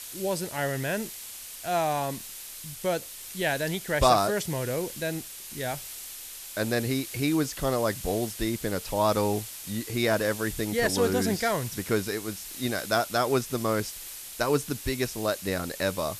was an Ironman, um, but yeah, then he crashed but, the first moto. Then yeah, and then he he was kind of like balls deep in a title. He had everything yeah, to so lose. Yeah, so it doesn't count because it was you know that that was the most that was the biggest letdown ever